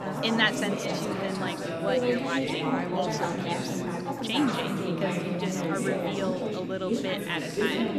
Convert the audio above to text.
in that sense, too, then like what you're watching also keeps changing because you just are revealed a little bit at a time,